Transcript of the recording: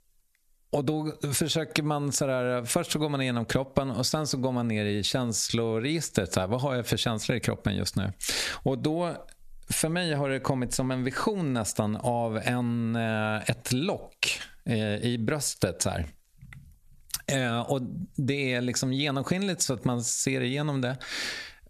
Och då försöker man så här. först så går man igenom kroppen och sen så går man ner i känsloregister. Så här, vad har jag för känslor i kroppen just nu? Och då, för mig har det kommit som en vision nästan av en, eh, ett lock. I bröstet så här. Och det är liksom genomskinligt så att man ser igenom det.